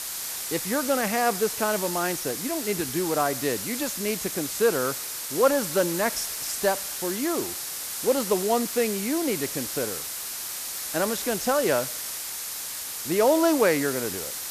if you're going to have this kind of a mindset, you don't need to do what I did. You just need to consider what is the next step for you? What is the one thing you need to consider? And I'm just going to tell you the only way you're going to do it